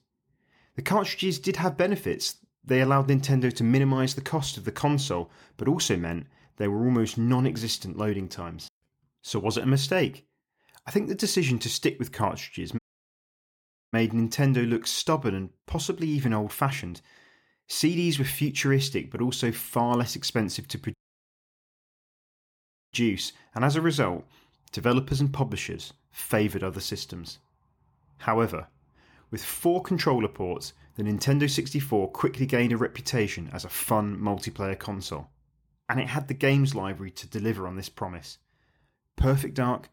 The cartridges did have benefits, they allowed Nintendo to minimize the cost of the console, but also meant they were almost non existent loading times. So was it a mistake? I think the decision to stick with cartridges made Nintendo look stubborn and possibly even old fashioned. CDs were futuristic, but also far less expensive to produce, and as a result, Developers and publishers favoured other systems. However, with four controller ports, the Nintendo 64 quickly gained a reputation as a fun multiplayer console. And it had the games library to deliver on this promise. Perfect Dark,